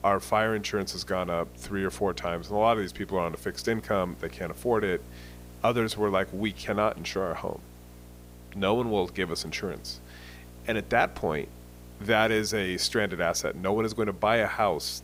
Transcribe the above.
our fire insurance has gone up three or four times and a lot of these people are on a fixed income they can't afford it others were like we cannot insure our home no one will give us insurance and at that point that is a stranded asset no one is going to buy a house